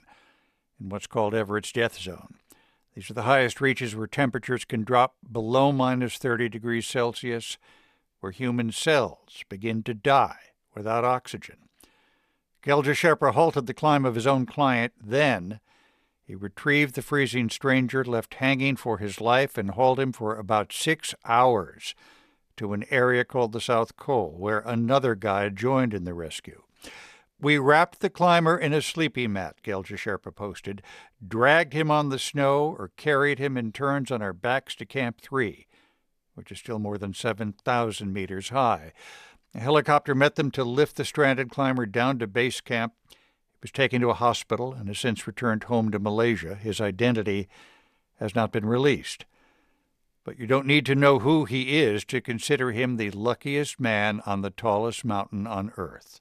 in what's called everett's death zone. these are the highest reaches where temperatures can drop below minus thirty degrees celsius where human cells begin to die without oxygen gelger sharper halted the climb of his own client then he retrieved the freezing stranger left hanging for his life and hauled him for about six hours. To an area called the South Coal, where another guide joined in the rescue. We wrapped the climber in a sleeping mat, Gelja Sherpa posted, dragged him on the snow, or carried him in turns on our backs to Camp 3, which is still more than 7,000 meters high. A helicopter met them to lift the stranded climber down to base camp. He was taken to a hospital and has since returned home to Malaysia. His identity has not been released. But you don't need to know who he is to consider him the luckiest man on the tallest mountain on earth.